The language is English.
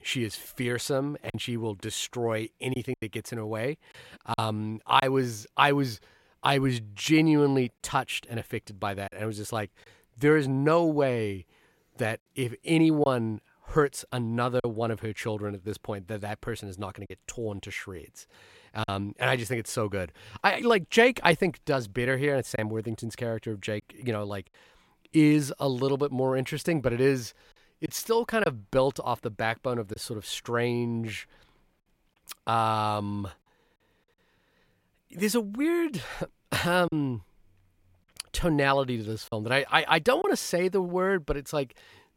she is fearsome and she will destroy anything that gets in her way um, i was i was i was genuinely touched and affected by that and i was just like there's no way that if anyone hurts another one of her children at this point that that person is not going to get torn to shreds um, and I just think it's so good. i like Jake, I think does better here, and Sam Worthington's character of Jake, you know, like is a little bit more interesting, but it is it's still kind of built off the backbone of this sort of strange um there's a weird um, tonality to this film that i I, I don't want to say the word, but it's like